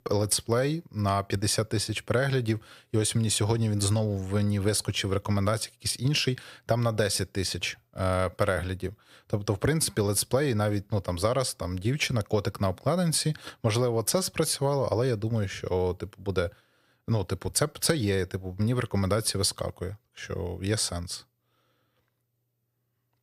летсплей на 50 тисяч переглядів. І ось мені сьогодні він знову в мені вискочив рекомендаціях якийсь інший там на 10 тисяч е- переглядів. Тобто, в принципі, летсплей, і навіть ну там зараз там дівчина, котик на обкладинці. Можливо, це спрацювало, але я думаю, що типу буде. Ну, типу, це, це є. Типу, мені в рекомендації вискакує. Що є сенс.